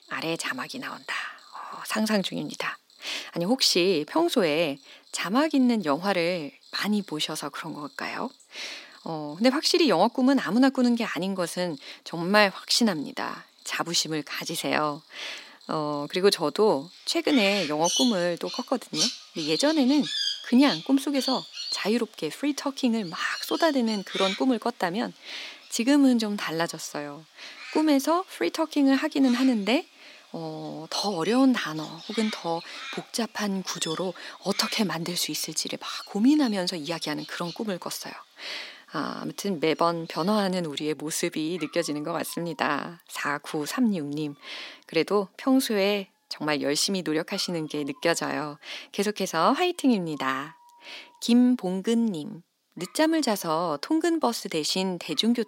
아래에 자막이 나온다 어, 상상 중입니다 아니 혹시 평소에 자막 있는 영화를 많이 보셔서 그런 걸까요? 어, 근데 확실히 영어 꿈은 아무나 꾸는 게 아닌 것은 정말 확신합니다 자부심을 가지세요. 어, 그리고 저도 최근에 영어 꿈을 또 꿨거든요. 예전에는 그냥 꿈속에서 자유롭게 프리토킹을 막 쏟아내는 그런 꿈을 꿨다면 지금은 좀 달라졌어요. 꿈에서 프리토킹을 하기는 하는데 어, 더 어려운 단어 혹은 더 복잡한 구조로 어떻게 만들 수 있을지를 막 고민하면서 이야기하는 그런 꿈을 꿨어요. 아무튼 매번 변화하는 우리의 모습이 느껴지는 것 같습니다. 4936님. 그래도 평소에 정말 열심히 노력하시는 게 느껴져요. 계속해서 화이팅입니다. 김봉근님. 늦잠을 자서 통근버스 대신